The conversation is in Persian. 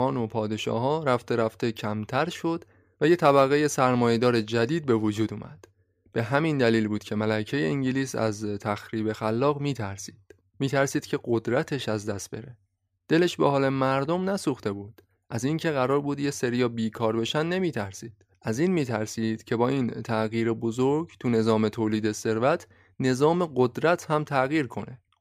و پادشاه ها رفته رفته کمتر شد و یه طبقه سرمایه دار جدید به وجود اومد. به همین دلیل بود که ملکه انگلیس از تخریب خلاق می, می ترسید. که قدرتش از دست بره. دلش به حال مردم نسوخته بود. از این که قرار بود یه سریا بیکار بشن نمی ترسید. از این می ترسید که با این تغییر بزرگ تو نظام تولید ثروت نظام قدرت هم تغییر کنه.